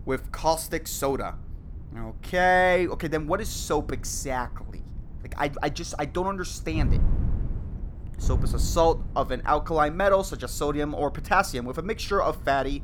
with caustic soda. Okay, okay, then what is soap exactly? Like, I, I just, I don't understand it. Soap is a salt of an alkali metal such as sodium or potassium with a mixture of fatty,